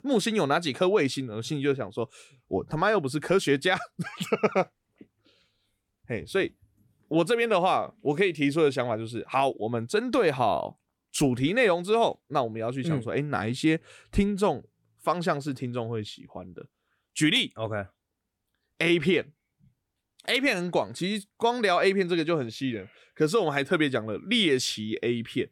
木星有哪几颗卫星呢，我兴趣就想说，我他妈又不是科学家。嘿，所以我这边的话，我可以提出的想法就是，好，我们针对好主题内容之后，那我们要去想说，哎、嗯欸，哪一些听众方向是听众会喜欢的？举例，OK，A 片。A 片很广，其实光聊 A 片这个就很吸引。可是我们还特别讲了猎奇 A 片